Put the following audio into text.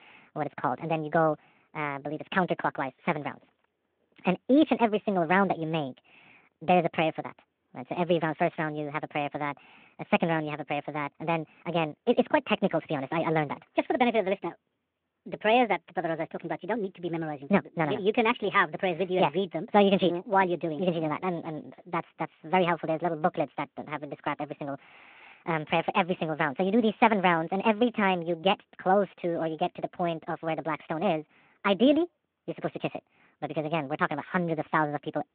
what it's called. And then you go, uh, I believe it's counterclockwise, seven rounds. And each and every single round that you make, there's a prayer for that. Right. so every round first round you have a prayer for that A second round you have a prayer for that and then again it, it's quite technical to be honest I, I learned that just for the benefit of the listener the prayers that brother rosa is talking about you don't need to be memorizing no no no you, no. you can actually have the prayers with you and yes. read them so you can cheat mm-hmm. while you're doing you can it. cheat on that and, and that's that's very helpful there's little booklets that, that have been described every single um, prayer for every single round. So you do these seven rounds, and every time you get close to, or you get to the point of where the black stone is, ideally, you're supposed to kiss it. But because again, we're talking about hundreds of thousands of people